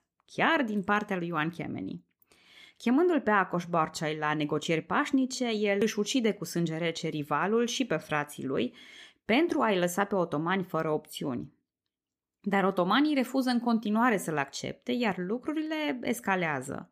chiar din partea lui Ioan Chemenii. Chemându-l pe Acoș la negocieri pașnice, el își ucide cu sângere ce rivalul și pe frații lui pentru a-i lăsa pe otomani fără opțiuni. Dar otomanii refuză în continuare să-l accepte, iar lucrurile escalează.